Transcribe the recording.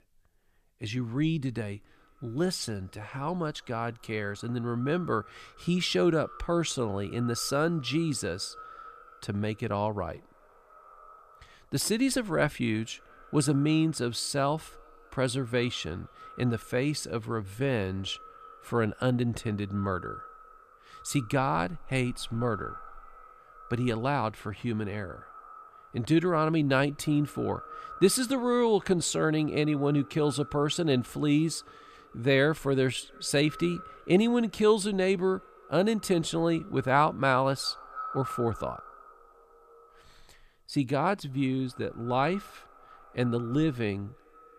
As you read today, listen to how much God cares, and then remember, He showed up personally in the Son Jesus. To make it all right, the cities of refuge was a means of self-preservation in the face of revenge for an unintended murder. See, God hates murder, but He allowed for human error. In Deuteronomy nineteen four, this is the rule concerning anyone who kills a person and flees there for their safety. Anyone who kills a neighbor unintentionally, without malice or forethought. See God's views that life and the living